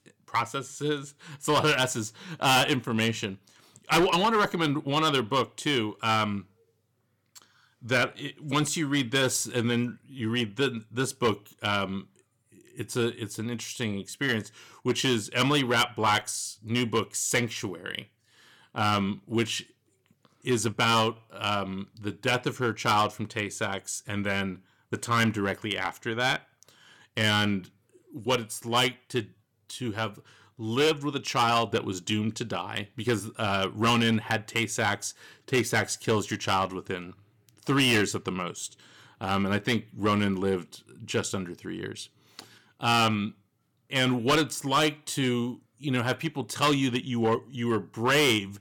processes processes. It's a lot of s's uh, information. I, w- I want to recommend one other book too. Um, that it, once you read this, and then you read the, this book. Um, it's, a, it's an interesting experience, which is Emily Rapp Black's new book, Sanctuary, um, which is about um, the death of her child from Tay-Sachs and then the time directly after that. And what it's like to, to have lived with a child that was doomed to die because uh, Ronan had Tay-Sachs. Tay-Sachs kills your child within three years at the most. Um, and I think Ronan lived just under three years. Um, and what it's like to, you know, have people tell you that you are you are brave